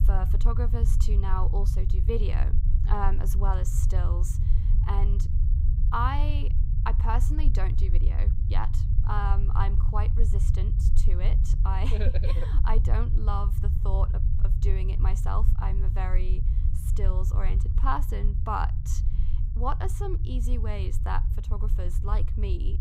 For photographers to now also do video um, as well as stills, and I, I personally don't do video yet. Um, I'm quite resistant to it. I, I don't love the thought of, of doing it myself. I'm a very stills-oriented person. But what are some easy ways that photographers like me